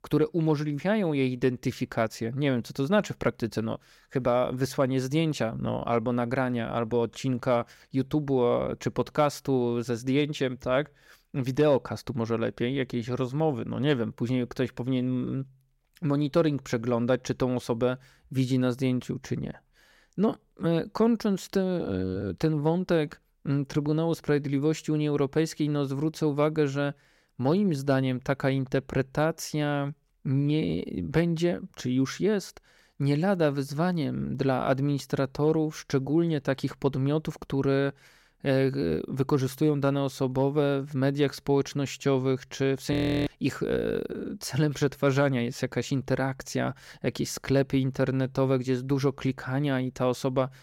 które umożliwiają jej identyfikację. Nie wiem, co to znaczy w praktyce, no, chyba wysłanie zdjęcia, no, albo nagrania, albo odcinka YouTube'a, czy podcastu ze zdjęciem, tak? Wideokastu, może lepiej, jakiejś rozmowy, no nie wiem, później ktoś powinien monitoring przeglądać, czy tą osobę widzi na zdjęciu, czy nie. No, kończąc te, ten wątek Trybunału Sprawiedliwości Unii Europejskiej, no zwrócę uwagę, że Moim zdaniem taka interpretacja nie będzie, czy już jest, nie lada wyzwaniem dla administratorów, szczególnie takich podmiotów, które wykorzystują dane osobowe w mediach społecznościowych czy w sensie ich celem przetwarzania jest jakaś interakcja, jakieś sklepy internetowe, gdzie jest dużo klikania i ta osoba,